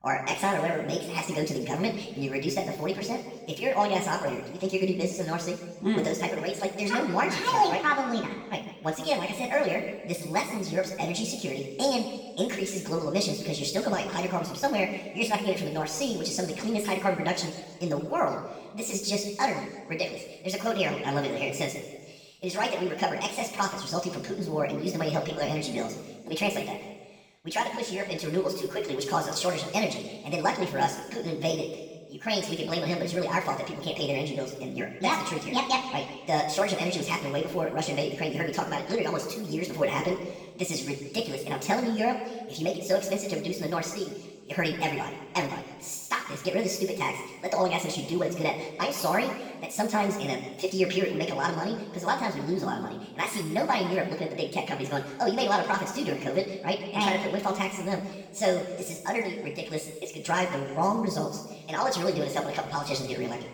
or Exxon or whatever it makes has to go to the government, and you reduce that to forty percent. If you're an oil and gas operator, do you think you're going to do business in the North Sea mm. with those type of rates? Like, there's Pro- no margin. Highly, left, right? probably not. Right. Once again, like I said earlier. This lessens Europe's energy security and increases global emissions because you're still going to buy hydrocarbons from somewhere. You're just not going to get it from the North Sea, which is some of the cleanest hydrocarbon production in the world. This is just utterly ridiculous. There's a quote in here. I love it here. It says, It is right that we recover excess profits resulting from Putin's war and use the money to help people with their energy bills. Let me translate that. We tried to push Europe into renewables too quickly, which caused a shortage of energy. And then, luckily for us, Putin invaded Ukraine so we could blame on him. But it's really our fault that people can't pay their energy bills in Europe. That's yep. the truth here. Yep, yep. Right? The shortage of energy was happening way before Russia invaded Ukraine. You heard me talk about it literally almost two years before it happened. This is ridiculous. And I'm telling you, Europe, if you make it so expensive to produce in the North Sea, you're hurting everybody, everybody stop this get rid of this stupid tax let the oil and gas industry do what it's good at i'm sorry that sometimes in a 50-year period we make a lot of money because a lot of times we lose a lot of money and i see nobody in europe looking at the big tech companies going oh you made a lot of profits too during covid right and right. try to put windfall taxes on them so this is utterly ridiculous it's going to drive the wrong results and all it's really doing is helping a couple of politicians get reelected